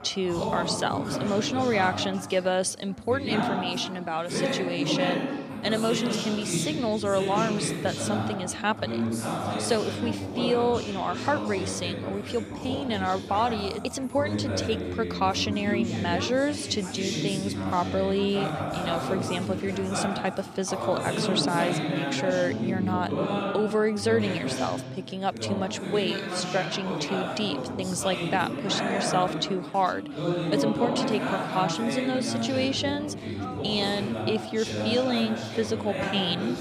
to ourselves. Emotional reactions give us important information about a situation, and emotions can be signals or alarms that something is happening. So if we feel, you know, our heart racing or we feel pain in our body, it's important to take precautionary measures to do things properly, you know, for example, if you're doing some type of physical exercise, make sure you're not overexerting yourself, picking up too much weight, stretching too deep, things like that, pushing yourself too hard. It's important to take precautions in those situations, and if you're feeling physical pain,